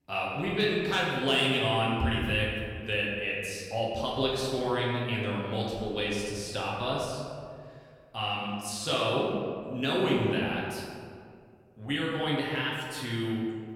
Uh, we've been kind of laying it on pretty thick that it's all public scoring and there are multiple ways to stop us. Um, so, knowing that, we are going to have to